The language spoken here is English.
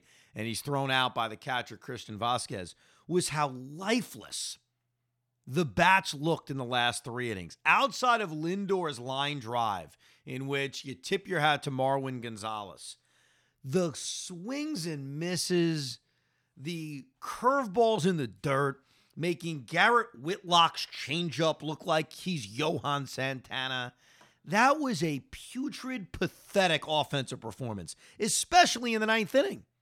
and he's thrown out by the catcher Christian Vasquez, was how lifeless the bats looked in the last three innings. Outside of Lindor's line drive, in which you tip your hat to Marwin Gonzalez, the swings and misses, the curveballs in the dirt. Making Garrett Whitlock's changeup look like he's Johan Santana. That was a putrid, pathetic offensive performance, especially in the ninth inning.